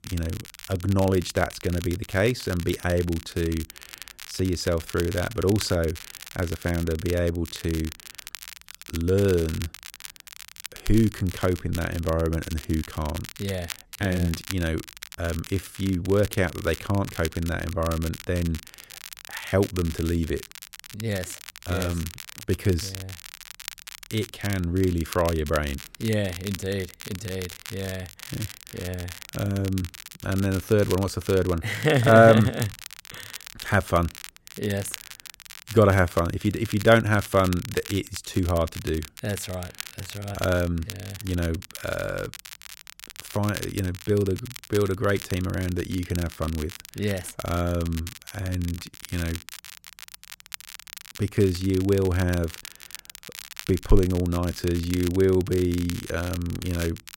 you know, acknowledge that's going to be the case and be able to see yourself through that but also as a founder be able to learn who can cope in that environment and who can't yeah and yeah. you know um, if you work out that they can't cope in that environment then help them to leave it yes, um, yes. because yeah. it can really fry your brain yeah indeed indeed yeah yeah, yeah. Um, and then the third one what's the third one um, have fun. Yes. You got to have fun. If you if you don't have fun, it is too hard to do. That's right. That's right. Um yeah. you know, uh find you know, build a build a great team around that you can have fun with. Yes. Um and you know because you will have be pulling all nighters, you will be um you know,